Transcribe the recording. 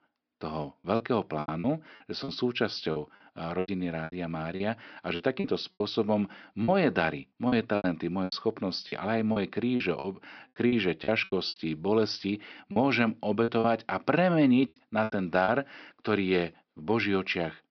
toho veľkého plánu, že som súčasťou rodiny Rádia Mária a že takýmto spôsobom moje dary, moje talenty, moje schopnosti, ale aj moje kríže, kríže ťažkosti, bolesti môžem obetovať a premeniť na ten dar, ktorý je v Boží očiach